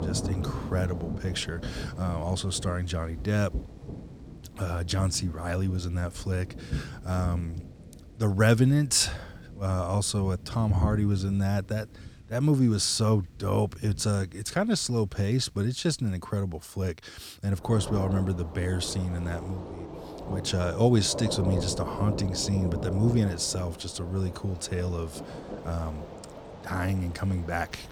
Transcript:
Just incredible picture. Uh, also starring Johnny Depp, uh, John C. Riley was in that flick. Um, the Revenant. Uh, also, a Tom Hardy was in that that that movie was so dope. it's a it's kind of slow pace, but it's just an incredible flick. and of course we all remember the bear scene in that movie, which uh, always sticks with me just a haunting scene, but the movie in itself just a really cool tale of um, dying and coming back uh,